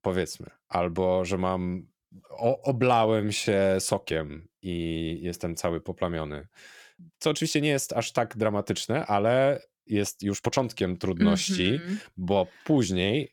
powiedzmy, albo że mam o, oblałem się sokiem i jestem cały poplamiony. Co oczywiście nie jest aż tak dramatyczne, ale jest już początkiem trudności, mm-hmm. bo później,